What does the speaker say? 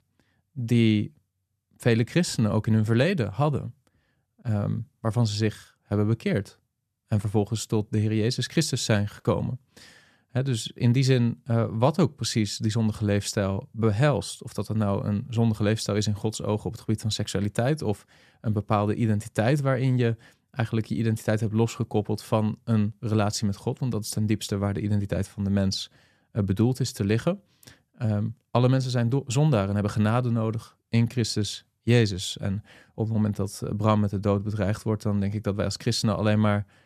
die vele christenen ook in hun verleden hadden, um, waarvan ze zich hebben bekeerd. En vervolgens tot de Heer Jezus Christus zijn gekomen. He, dus in die zin, uh, wat ook precies die zondige leefstijl behelst. Of dat het nou een zondige leefstijl is in Gods ogen op het gebied van seksualiteit. Of een bepaalde identiteit waarin je eigenlijk je identiteit hebt losgekoppeld van een relatie met God. Want dat is ten diepste waar de identiteit van de mens uh, bedoeld is te liggen. Um, alle mensen zijn do- zondaren en hebben genade nodig in Christus Jezus. En op het moment dat uh, Bram met de dood bedreigd wordt, dan denk ik dat wij als christenen alleen maar.